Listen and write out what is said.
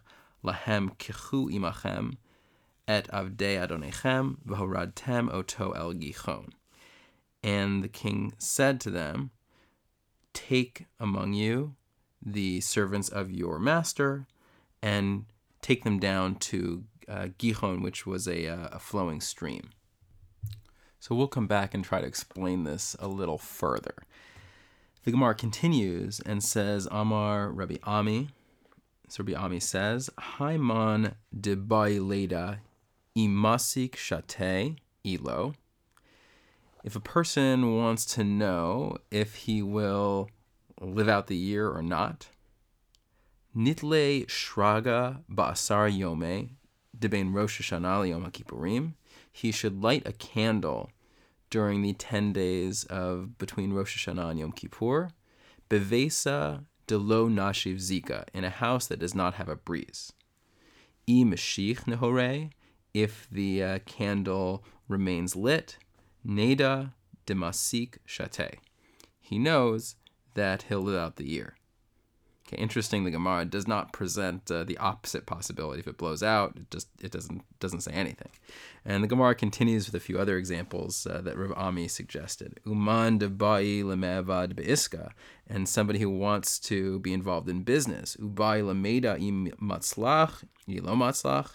Lahem Kichu Imachem. Et tem oto el Gihon. And the king said to them, Take among you the servants of your master and take them down to uh, Gihon, which was a, uh, a flowing stream. So we'll come back and try to explain this a little further. The Gemara continues and says, Amar Rabbi Ami, so Rabbi Ami says, ilo. If a person wants to know if he will live out the year or not, nitle shraga basar yome deben rosh hashanah liom kippurim, he should light a candle during the ten days of between rosh hashanah and yom kippur, bevesa Delo nashiv zika in a house that does not have a breeze. Imashich nehoray if the uh, candle remains lit nada de chate he knows that he'll live out the year Okay, interesting, the Gemara does not present uh, the opposite possibility. If it blows out, it just it doesn't, doesn't say anything, and the Gemara continues with a few other examples uh, that Rav Ami suggested. Uman de lemevad be'iska, and somebody who wants to be involved in business, u ba'y lemeida im ilo